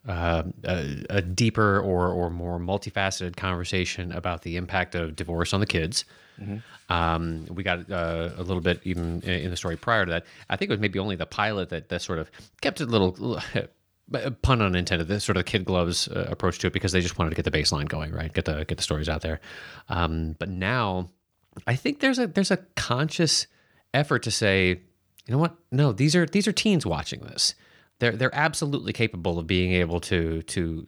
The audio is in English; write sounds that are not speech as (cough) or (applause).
Uh, a, a deeper or or more multifaceted conversation about the impact of divorce on the kids. Mm-hmm. Um, we got uh, a little bit even in, in the story prior to that. I think it was maybe only the pilot that, that sort of kept it a little, little (laughs) pun unintended. This sort of kid gloves uh, approach to it because they just wanted to get the baseline going right, get the get the stories out there. Um, but now, I think there's a there's a conscious effort to say, you know what? No, these are these are teens watching this. They're, they're absolutely capable of being able to to